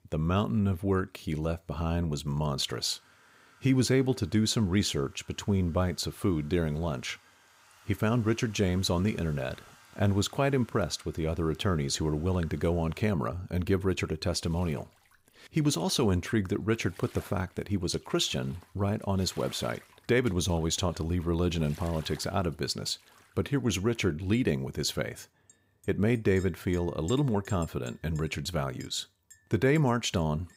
the mountain of work he left behind was monstrous. He was able to do some research between bites of food during lunch. He found Richard James on the internet and was quite impressed with the other attorneys who were willing to go on camera and give Richard a testimonial he was also intrigued that richard put the fact that he was a christian right on his website david was always taught to leave religion and politics out of business but here was richard leading with his faith it made david feel a little more confident in richard's values. the day marched on